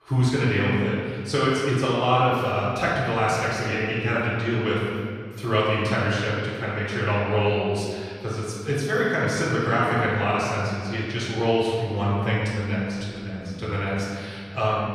who's going to deal with it. So it's it's a lot of uh, technical aspects that we, you kind of have to deal with. Throughout the entire show to kind of make sure it all rolls because it's it's very kind of cinematographic in a lot of senses it just rolls from one thing to the next to the mm. next to the next um,